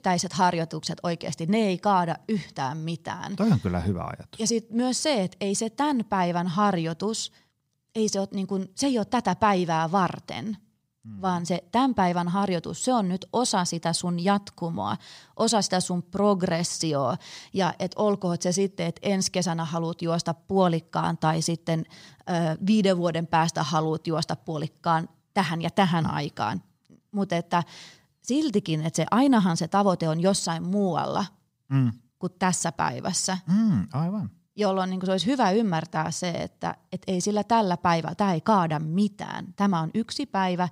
harjoitukset oikeasti, ne ei kaada yhtään mitään. Toi on kyllä hyvä ajatus. Ja sitten myös se, että ei se tämän päivän harjoitus, ei se, ole niin kun, se ei ole tätä päivää varten. Vaan se tämän päivän harjoitus, se on nyt osa sitä sun jatkumoa, osa sitä sun progressioa ja et olkoot se sitten, että ensi kesänä haluat juosta puolikkaan tai sitten ö, viiden vuoden päästä haluat juosta puolikkaan tähän ja tähän mm. aikaan. Mutta että siltikin, että se ainahan se tavoite on jossain muualla mm. kuin tässä päivässä. Mm, aivan. Jolloin niin se olisi hyvä ymmärtää se, että et ei sillä tällä päivällä, tai ei kaada mitään. Tämä on yksi päivä,